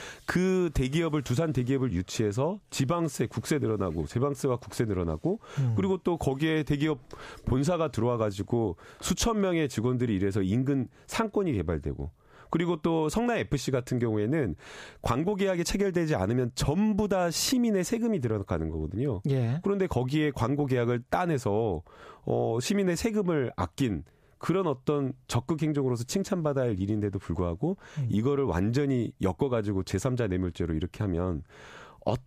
그 대기업을 두산 대기업을 유치해서 지방세, 국세 늘어나고, 재방세와 국세 늘어나고, 음. 그리고 또 거기에 대기업 본사가 들어와 가지고 수천 명의 직원들이 일해서 인근 상권이 개발되고. 그리고 또 성남FC 같은 경우에는 광고 계약이 체결되지 않으면 전부 다 시민의 세금이 들어가는 거거든요. 예. 그런데 거기에 광고 계약을 따내서 어 시민의 세금을 아낀 그런 어떤 적극 행정으로서 칭찬받아야 할 일인데도 불구하고 이거를 완전히 엮어가지고 제3자 뇌물죄로 이렇게 하면